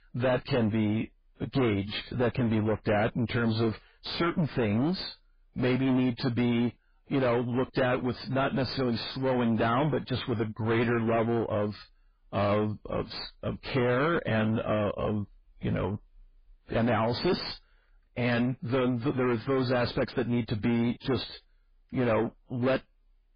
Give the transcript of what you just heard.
that can be gauged that can be looked at in terms of certain things maybe need to be, you know looked at with not necessarily slowing down but just with a greater level of of of, of care and uh, of you know analysis and the, the there are those aspects that need to be just you know let